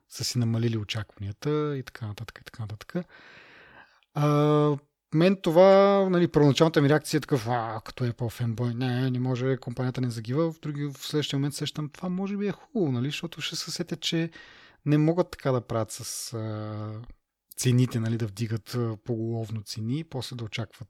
са си намалили очакванията и така нататък. И така нататък. А мен това, нали, първоначалната ми реакция е такава, като е по-фенбой, не, не може, компанията не загива в, в следващия в момент се това може би е хубаво, нали, защото ще съсете, се че не могат така да правят с а... цените, нали, да вдигат а... по головно цени, после да